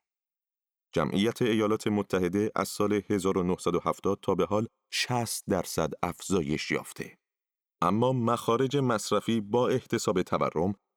جمعیت ایالات متحده از سال 1970 تا به حال 60 درصد افزایش یافته. اما مخارج مصرفی با احتساب تورم